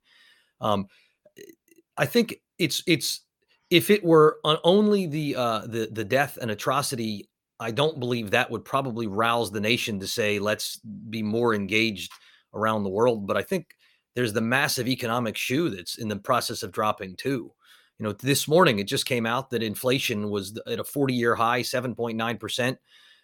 Right. Um, I think it's it's if it were on only the uh, the the death and atrocity, I don't believe that would probably rouse the nation to say, let's be more engaged around the world. but I think there's the massive economic shoe that's in the process of dropping too. You know, this morning it just came out that inflation was at a 40 year high, 7.9%. Um, right.